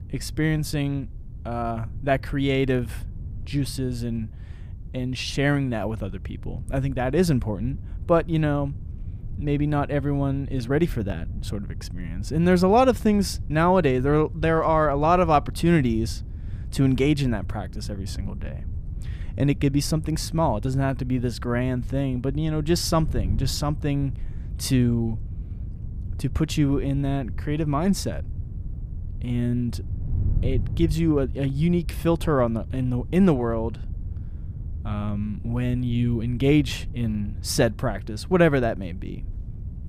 experiencing uh, that creative juices and, and sharing that with other people. I think that is important. But, you know, maybe not everyone is ready for that sort of experience. And there's a lot of things nowadays, there, there are a lot of opportunities to engage in that practice every single day. And it could be something small. It doesn't have to be this grand thing, but you know, just something, just something, to, to put you in that creative mindset, and it gives you a, a unique filter on the in the in the world um, when you engage in said practice, whatever that may be.